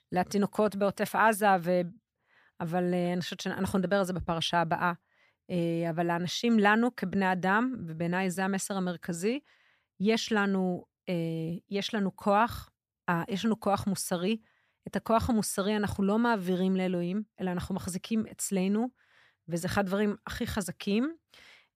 לתינוקות בעוטף עזה, ו... אבל אני חושבת שאנחנו נדבר על זה בפרשה הבאה. אבל לאנשים, לנו כבני אדם, ובעיניי זה המסר המרכזי, יש לנו, יש לנו כוח, יש לנו כוח מוסרי. את הכוח המוסרי אנחנו לא מעבירים לאלוהים, אלא אנחנו מחזיקים אצלנו, וזה אחד הדברים הכי חזקים.